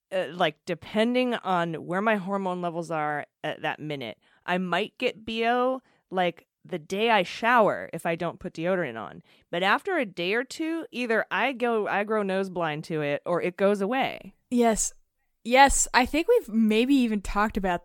like depending on where my hormone levels are at that minute i might get BO like the day i shower if i don't put deodorant on but after a day or two either i go i grow nose blind to it or it goes away yes Yes, I think we've maybe even talked about